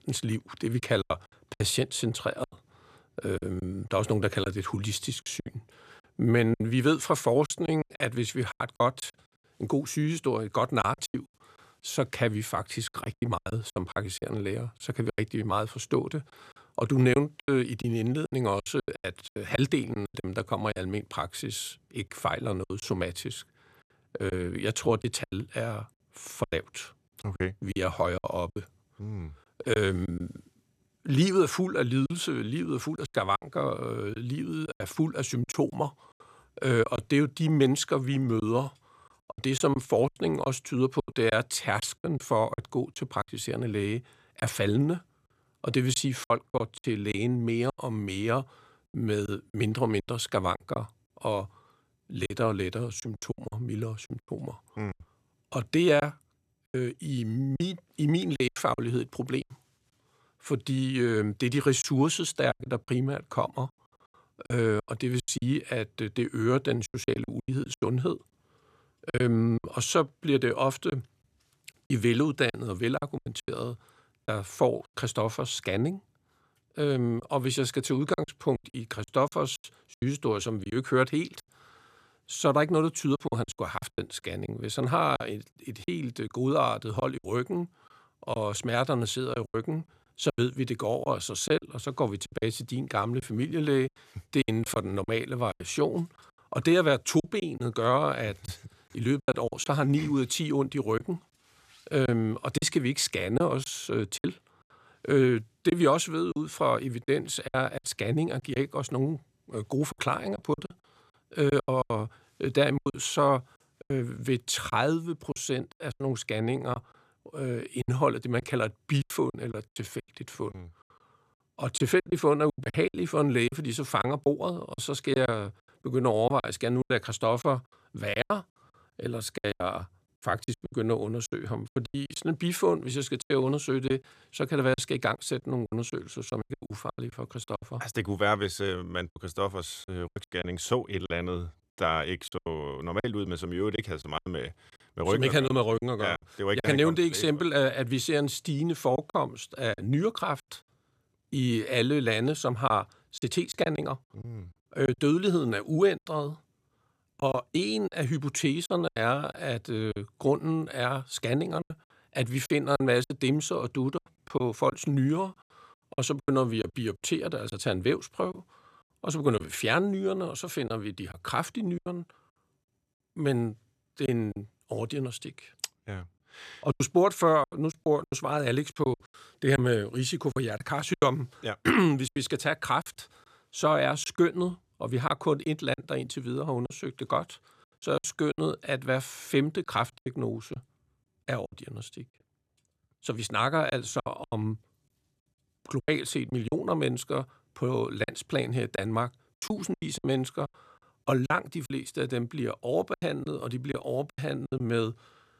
liv. Det vi kalder patientcentreret. Øhm, der er også nogen, der kalder det et holistisk syn. Men vi ved fra forskning, at hvis vi har et godt, en god sygehistorie, et godt narrativ, så kan vi faktisk rigtig meget, som praktiserende læger, så kan vi rigtig meget forstå det. Og du nævnte i din indledning også, at halvdelen af dem, der kommer i almindelig praksis, ikke fejler noget somatisk. Jeg tror, det tal er for lavt. Okay. Vi er højere oppe. Hmm. Øhm, livet er fuld af lidelse, livet er fuld af skavanker, livet er fuld af symptomer. Og det er jo de mennesker, vi møder. Og det, som forskningen også tyder på, det er, at for at gå til praktiserende læge er faldende. Og det vil sige, at folk går til lægen mere og mere med mindre og mindre skavanker og lettere og lettere symptomer, mildere symptomer. Mm. Og det er øh, i, min, i min lægefaglighed et problem, fordi øh, det er de ressourcestærke, der primært kommer, øh, og det vil sige, at øh, det øger den sociale ulighed sundhed. Øh, og så bliver det ofte de veluddannede og velargumenterede, der får Kristoffers scanning. Øhm, og hvis jeg skal til udgangspunkt i Kristoffers sygestor, som vi jo ikke hørt helt, så er der ikke noget, der tyder på, at han skulle have haft den scanning. Hvis han har et, et helt godartet hold i ryggen, og smerterne sidder i ryggen, så ved vi, det går over sig selv, og så går vi tilbage til din gamle familielæge. Det er inden for den normale variation. Og det at være tobenet gør, at i løbet af et år, så har 9 ud af 10 ondt i ryggen. Øhm, og det skal vi ikke scanne os øh, til. Øh, det vi også ved ud fra evidens er, at scanninger giver ikke os nogen øh, gode forklaringer på det. Øh, og derimod så øh, vil 30 procent af sådan nogle scanninger øh, indeholde det, man kalder et bifund eller et tilfældigt fund. Og et tilfældigt fund er ubehageligt for en læge, fordi så fanger bordet, og så skal jeg begynde at overveje, skal jeg nu lade Christoffer være, eller skal jeg faktisk begynde at undersøge ham. Fordi sådan en bifund, hvis jeg skal til at undersøge det, så kan det være, at jeg skal i gang sætte nogle undersøgelser, som ikke er ufarlige for Christoffer. Altså det kunne være, hvis man på Christoffers rygskanning så et eller andet, der ikke så normalt ud, men som i øvrigt ikke havde så meget med, med ryggen. Som ikke havde noget med ryggen at gøre. Ja, jeg kan nævne konflikter. det eksempel, at vi ser en stigende forekomst af nyrekræft i alle lande, som har ct skanninger mm. Dødeligheden er uændret. Og en af hypoteserne er, at øh, grunden er scanningerne, at vi finder en masse dimser og dutter på folks nyre, og så begynder vi at bioptere det, altså tage en vævsprøve, og så begynder vi at fjerne nyrerne, og så finder vi, at de har kraft i nyren, men det er en overdiagnostik. Ja. Og du spurgte før, nu, spurgte, nu svarede Alex på det her med risiko for hjertekarsygdomme. Ja. Hvis vi skal tage kraft, så er skønnet og vi har kun et land, der indtil videre har undersøgt det godt, så er skønnet, at hver femte kraftdiagnose er overdiagnostik. Så vi snakker altså om globalt set millioner mennesker på landsplan her i Danmark. Tusindvis af mennesker, og langt de fleste af dem bliver overbehandlet, og de bliver overbehandlet med